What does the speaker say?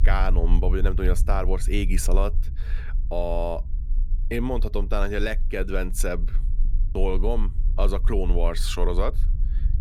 kánomba, vagy nem tudom, hogy a Star Wars égisz alatt a, én mondhatom talán, hogy a legkedvencebb dolgom az a Clone Wars sorozat.